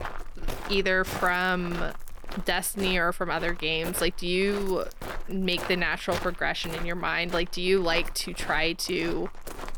either from destiny or from other games like do you make the natural progression in your mind like do you like to try to